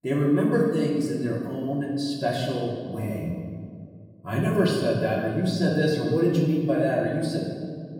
They remember things in their own special way. I never said that, or you said this, or what did you mean by that? Or you said